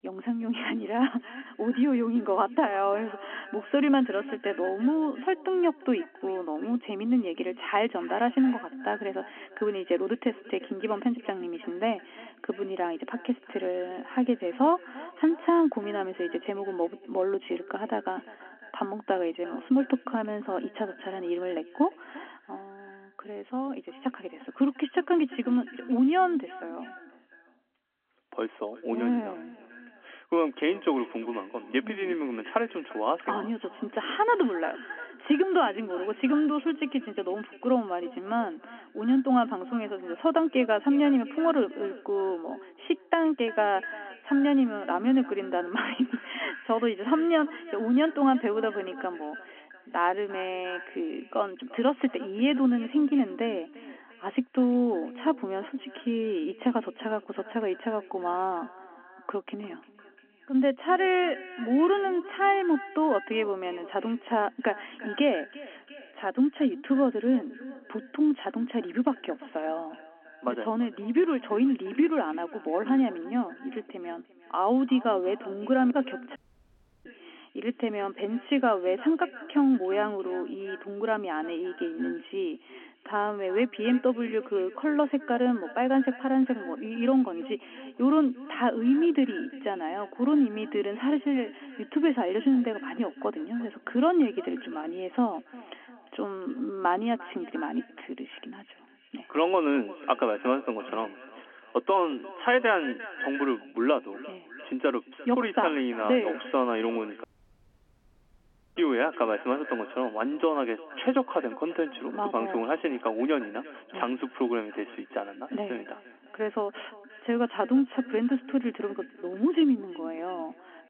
영상용이 아니라 오디오용인 것 같아요. 그래서 목소리만 들었을 때 너무 설득력도 있고 너무 재밌는 얘기를 잘 전달하시는 것 같다. 그래서 그분이 이제 로드 테스트의 김기범 편집장님이신데 그분이랑 이제 팟캐스트를 하게 돼서 한참 고민하면서 이제 제목은 뭐, 뭘로 지을까 하다가 밥 먹다가 이제 뭐 스몰 토크 하면서 2차도 차라는 이름을 냈고 어, 그래서 이제 시작하게 됐어. 그렇게 시작한 게 지금은 이제 5년 됐어요. 벌써 5년이나. 네. 그럼 개인적으로 궁금한 건, 예 피디님은 그러면 음. 차를 좀 좋아하세요? 아니요, 저 진짜 하나도 몰라요. 지금도 아직 모르고, 지금도 솔직히 진짜 너무 부끄러운 말이지만, 5년 동안 방송에서 진짜 서당계가 3년이면 풍어를 읊고, 뭐, 식당계가 3년이면 라면을 끓인다는 말인 저도 이제 3년, 이제 5년 동안 배우다 보니까 뭐, 나름의 그건 좀 들었을 때 이해도는 생기는데, 아직도 차 보면 솔직히 이 차가 저차 같고, 저 차가 이차 같고, 막, 그렇긴 해요. 근데 차를 모르는 차일 못도 어떻게 보면은 자동차 그러니까 이게 자동차 유튜버들은 보통 자동차 리뷰밖에 없어요. 맞아요. 근데 저는 리뷰를 저희는 리뷰를 안 하고 뭘 음. 하냐면요. 이를테면 아우디가 왜 동그라미가 겹쳐 이를테면 벤츠가 왜 삼각형 모양으로 이 동그라미 안에 이게 있는지, 다음에 왜 BMW 그 컬러 색깔은 뭐 빨간색 파란색 뭐 이런 건지 요런다 의미들이 있잖아요. 그런 의미들은 사실 유튜브에서 알려주는 데가 많이 없거든요. 그래서 그런 얘기들을 좀 많이 해서 좀 마니아층들이 많이 들으시긴 하죠. 네. 그런 거는 아까 말씀하셨던 것처럼. 네. 어떤 차에 대한 정보를 몰라도, 네. 진짜로 스토리텔링이나 역사. 네. 역사나 이런 거니까, 오디오에 아까 말씀하셨던 것처럼 완전하게 최적화된 콘텐츠로 맞아요. 또 방송을 하시니까 5년이나 장수 프로그램이 네. 될수 있지 않았나 싶습니다. 네. 그래서 제가 자동차 브랜드 스토리를 들으니까 너무 재밌는 거예요.